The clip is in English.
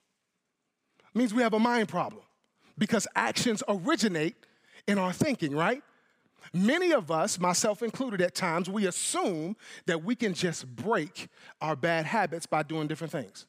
It means we have a mind problem because actions originate in our thinking, right? Many of us, myself included at times, we assume that we can just break our bad habits by doing different things.